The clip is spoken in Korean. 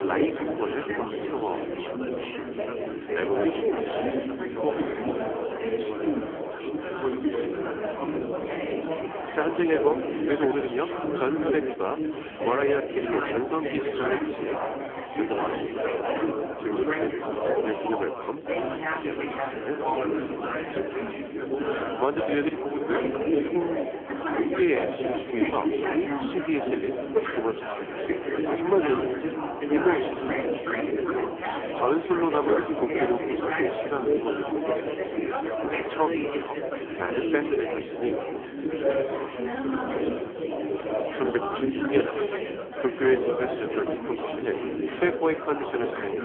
라이브 음원을 꽉 채워 담았는데요. 앨범을 듣는 내내 추억 여행을 떠나온 듯이 가슴이 뭉클해졌습니다. 자 한정 앨범 그래서 오늘은요 전설의 디바 머라이어 캐리의 전성기 시절로 다시. 되돌아가볼까요? 지금부터 데뷔 30주년 기념 앨범 'The r e l i t i e s 를 함께 만나보겠습니다. 먼저 들려드릴 곡은요, 총두 개의 CD 중에서 라이브 CD에 실린 두 번째 트랙입니다. 제가 정말 좋아하는 곡입니다, 'Emotions'인데요. 전설로 남은 도쿄돔 콘서트의 실황 음원이 공개되는 것은 이번이 처음이라서 많은 팬들의 관심이 집중될 수밖에 없었습니다. 1996년에 도쿄에서 펼쳐졌던 이 콘서트는 최고의 컨디션을